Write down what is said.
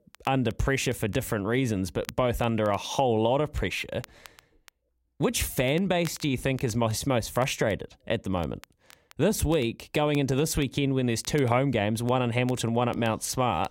under pressure for different reasons, but both under a whole lot of pressure. Which fan base do you think is most most frustrated at the moment? This week, going into this weekend when there's two home games, one in Hamilton, one at Mount